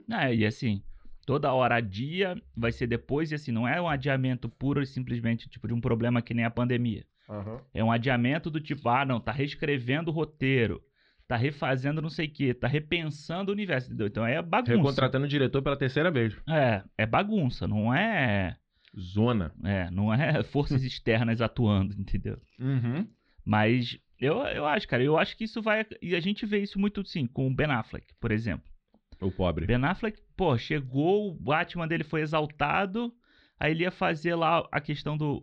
É, ah, e assim, toda hora a dia vai ser depois, e assim, não é um adiamento puro e simplesmente tipo, de um problema que nem a pandemia. Uhum. É um adiamento do tipo, ah, não, tá reescrevendo o roteiro. Tá refazendo não sei o quê, tá repensando o universo, entendeu? Então é bagunça. o diretor pela terceira vez. É, é bagunça, não é. Zona. É, não é forças externas atuando, entendeu? Uhum. Mas eu, eu acho, cara, eu acho que isso vai. E a gente vê isso muito sim com o Ben Affleck, por exemplo. O pobre. Ben Affleck, pô, chegou, o Batman dele foi exaltado, aí ele ia fazer lá a questão do.